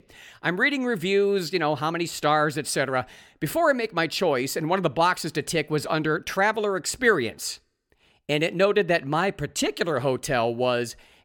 I'm reading reviews, you know, how many stars, etc. Before I make my choice, and one of the boxes to tick was under Traveler Experience. And it noted that my particular hotel was